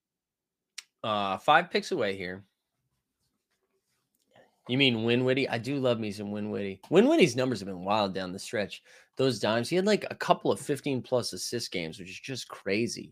Uh, five picks away here. You mean Winn-Witty? I do love me some Winwitty. Winwitty's numbers have been wild down the stretch. Those dimes. He had like a couple of fifteen-plus assist games, which is just crazy,